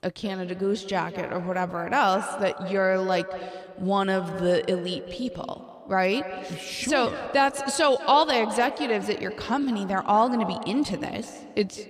a canada goose jacket or whatever it else that you're like one of the elite people right sure. so that's so all the executives at your company they're all going to be into this it's